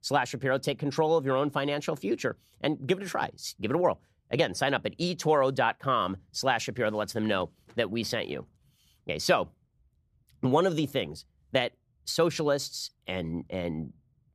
slash Shapiro. Take control of your own financial future and give it a try. Give it a whirl. Again, sign up at etoro.com slash Shapiro that lets them know that we sent you. Okay, so one of the things that socialists and and